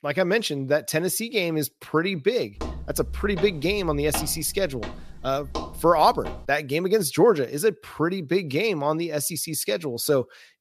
like i mentioned that tennessee game is pretty big that's a pretty big game on the sec schedule uh, for auburn that game against georgia is a pretty big game on the sec schedule so